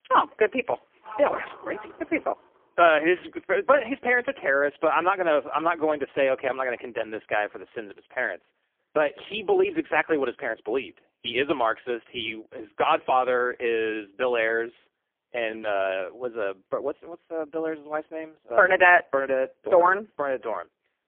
Oh, good people. Yeah, so great people. Good people. Uh, his, but his parents are terrorists. But I'm not gonna I'm not going to say okay. I'm not going to condemn this guy for the sins of his parents but he believes exactly what his parents believed he is a marxist he, his godfather is bill ayers and uh, was a, what's, what's uh, bill ayers' wife's name bernadette uh, bernadette dorn? dorn Bernadette dorn